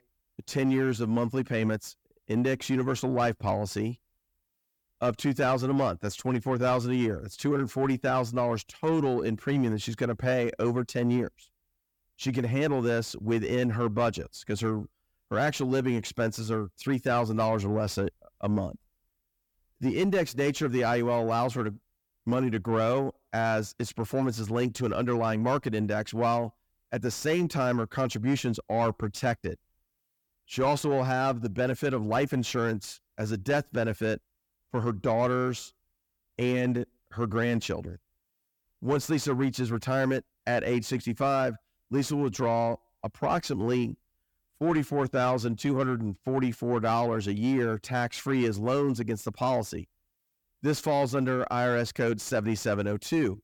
10, 10 years of monthly payments, index universal life policy. Of $2,000 a month. That's $24,000 a year. That's $240,000 total in premium that she's gonna pay over 10 years. She can handle this within her budgets because her, her actual living expenses are $3,000 or less a, a month. The index nature of the IUL allows her to, money to grow as its performance is linked to an underlying market index, while at the same time, her contributions are protected. She also will have the benefit of life insurance as a death benefit. For her daughters and her grandchildren. Once Lisa reaches retirement at age 65, Lisa will draw approximately $44,244 a year tax free as loans against the policy. This falls under IRS code 7702,